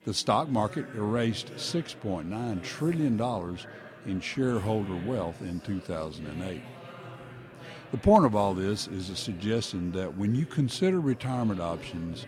The stock market erased $6.9 trillion in shareholder wealth in 2008. The point of all this is a suggestion that when you consider retirement options,